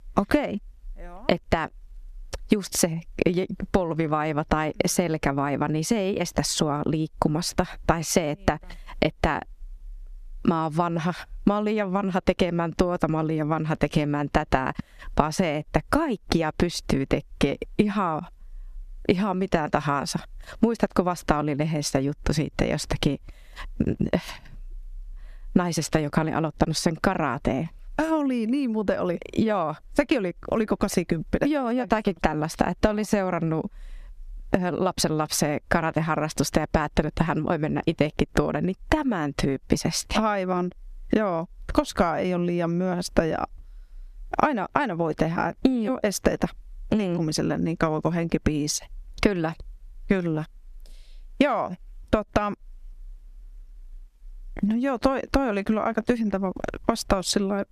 Okay. Että just se polvivaiva tai selkävaiva, niin se ei estä sua liikkumasta. Tai se, että, että mä oon vanha, mä oon liian vanha tekemään tuota, mä oon liian vanha tekemään tätä se, että kaikkia pystyy tekemään ihan, ihan mitä tahansa. Muistatko vasta oli lehessä juttu siitä jostakin naisesta, joka oli aloittanut sen karateen? Oli, niin muuten oli. Joo. Sekin oli, oli 80. Joo, jotakin tällaista. Että oli seurannut lapsen lapsen karateharrastusta ja päättänyt, että hän voi mennä itsekin tuonne Niin tämän tyyppisesti. Aivan. Joo. Koskaan ei ole liian myöhäistä ja Aina, aina, voi tehdä. Mm. jo esteitä liikkumiselle mm. niin kauan kuin henki Kyllä. Kyllä. Joo, tota... No joo, toi, toi, oli kyllä aika tyhjentävä vastaus sillä